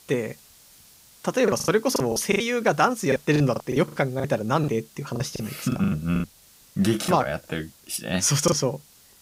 て、例えばそれこそも声優がダンスやってるんだってよく考えたらなんでっていう話じゃないですか。うんうん。劇とかやってるしね、まあ。そうそうそう